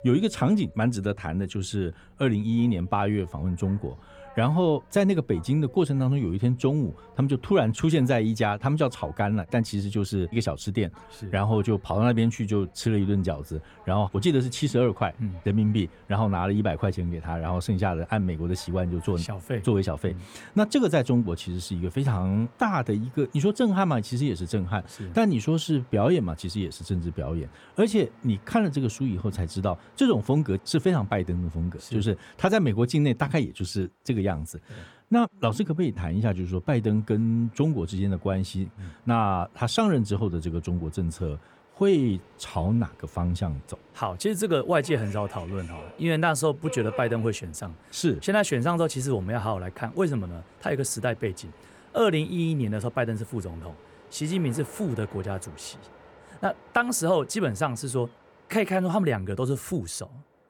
有一个场景蛮值得谈的，就是二零一一年八月访问中国。然后在那个北京的过程当中，有一天中午，他们就突然出现在一家，他们叫炒干了，但其实就是一个小吃店。是，然后就跑到那边去，就吃了一顿饺子。然后我记得是七十二块人民币，然后拿了一百块钱给他，然后剩下的按美国的习惯就做小费，作为小费。那这个在中国其实是一个非常大的一个，你说震撼嘛，其实也是震撼。是，但你说是表演嘛，其实也是政治表演。而且你看了这个书以后才知道，这种风格是非常拜登的风格，就是他在美国境内大概也就是这个。样、嗯、子，那老师可不可以谈一下，就是说拜登跟中国之间的关系、嗯？那他上任之后的这个中国政策会朝哪个方向走？好，其实这个外界很少讨论哈，因为那时候不觉得拜登会选上。是，现在选上之后，其实我们要好好来看，为什么呢？他有一个时代背景。二零一一年的时候，拜登是副总统，习近平是副的国家主席。那当时候基本上是说，可以看出他们两个都是副手